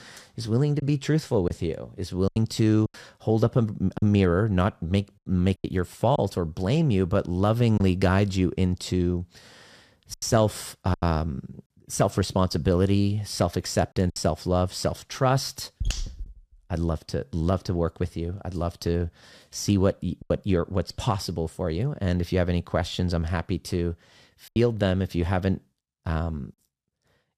is willing to be truthful with you, is willing to hold up a, a mirror, not make make it your fault or blame you, but lovingly guide you into self um, self responsibility, self acceptance, self love, self trust. I'd love to love to work with you. I'd love to see what what you what's possible for you. And if you have any questions, I'm happy to field them. If you haven't um,